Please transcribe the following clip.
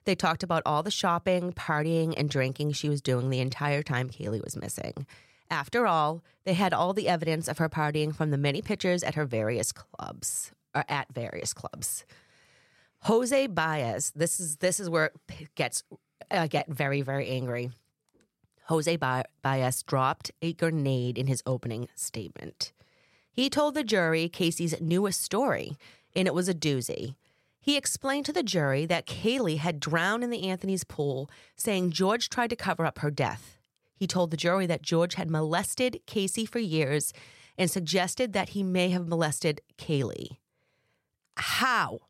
they talked about all the shopping partying and drinking she was doing the entire time kaylee was missing after all they had all the evidence of her partying from the many pictures at her various clubs or at various clubs jose baez this is, this is where it gets uh, get very very angry jose ba- baez dropped a grenade in his opening statement he told the jury casey's newest story and it was a doozy he explained to the jury that kaylee had drowned in the anthony's pool saying george tried to cover up her death he told the jury that george had molested casey for years and suggested that he may have molested kaylee. how